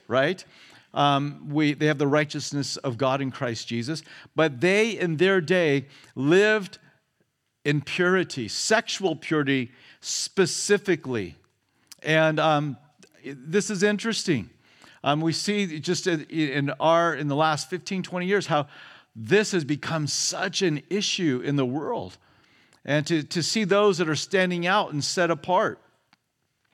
right um, we, they have the righteousness of god in christ jesus but they in their day lived in purity sexual purity specifically and um, this is interesting um, we see just in our in the last 15 20 years how this has become such an issue in the world and to, to see those that are standing out and set apart.